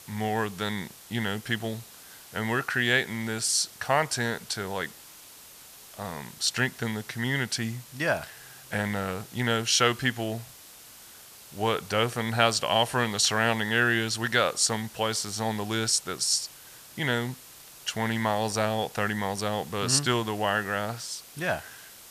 more than you know, people. And we're creating this content to like, um, strengthen the community, yeah, and uh, you know, show people what Dothan has to offer in the surrounding areas. We got some places on the list that's you know, 20 miles out, 30 miles out, but mm-hmm. still the wiregrass, yeah.